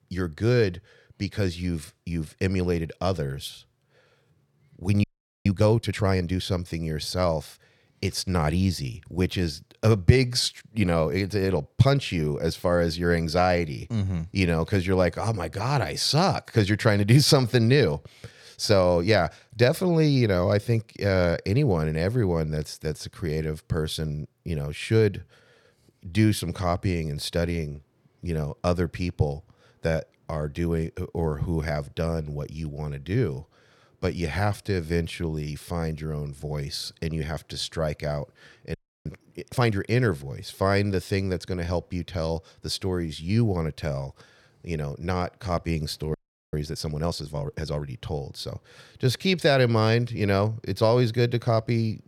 you're good because you've you've emulated others when you go to try and do something yourself it's not easy which is a big you know it, it'll punch you as far as your anxiety mm-hmm. you know because you're like oh my god i suck because you're trying to do something new so yeah definitely you know i think uh, anyone and everyone that's that's a creative person you know should do some copying and studying you know other people that are doing or who have done what you want to do but you have to eventually find your own voice and you have to strike out and find your inner voice, find the thing that's going to help you tell the stories you want to tell, you know, not copying stories that someone else has already told. So just keep that in mind. You know, it's always good to copy